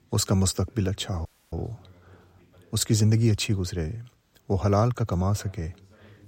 اس کا مستقبل اچھا ہو اس کی زندگی اچھی گزرے وہ حلال کا کما سکے